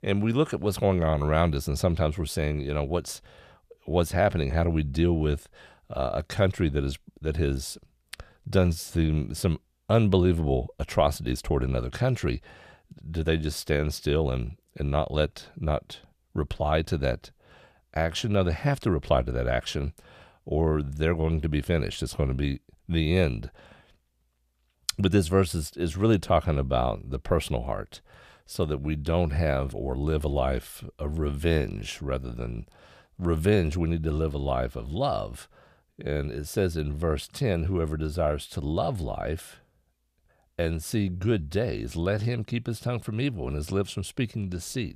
and we look at what's going on around us, and sometimes we're saying, you know what's what's happening? How do we deal with uh, a country that is that has done some some unbelievable atrocities toward another country? Do they just stand still and and not let not reply to that?" Action. Now they have to reply to that action or they're going to be finished. It's going to be the end. But this verse is, is really talking about the personal heart so that we don't have or live a life of revenge. Rather than revenge, we need to live a life of love. And it says in verse 10 whoever desires to love life and see good days, let him keep his tongue from evil and his lips from speaking